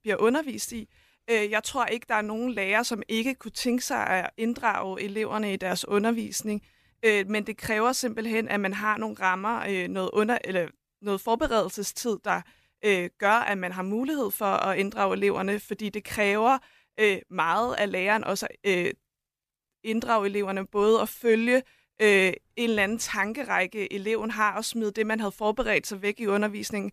bliver undervist i. Jeg tror ikke, der er nogen lærer, som ikke kunne tænke sig at inddrage eleverne i deres undervisning. Men det kræver simpelthen, at man har nogle rammer, noget under eller noget forberedelsestid, der gør, at man har mulighed for at inddrage eleverne, fordi det kræver meget af læreren også inddrage eleverne både at følge øh, en eller anden tankerække eleven har og smide det, man havde forberedt sig væk i undervisningen,